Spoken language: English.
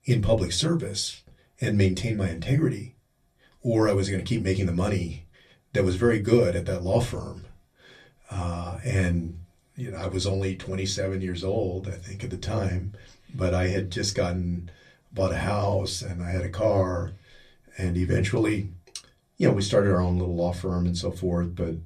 in public service and maintain my integrity or I was going to keep making the money that was very good at that law firm. Uh and you know, I was only 27 years old, I think, at the time, but I had just gotten bought a house and I had a car, and eventually, you know, we started our own little law firm and so forth. But